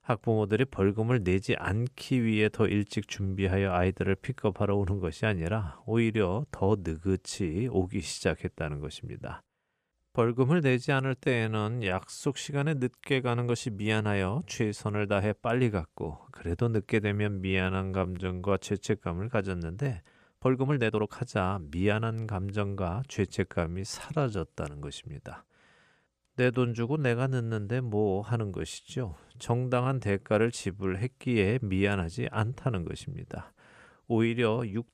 학부모들이 벌금을 내지 않기 위해 더 일찍 준비하여 아이들을 픽업하러 오는 것이 아니라 오히려 더 느긋이 오기 시작했다는 것입니다. 벌금을 내지 않을 때에는 약속 시간에 늦게 가는 것이 미안하여 최선을 다해 빨리 갔고 그래도 늦게 되면 미안한 감정과 죄책감을 가졌는데 벌금을 내도록 하자 미안한 감정과 죄책감이 사라졌다는 것입니다. 내돈 주고 내가 넣는데 뭐 하는 것이죠? 정당한 대가를 지불했기에 미안하지 않다는 것입니다. 오히려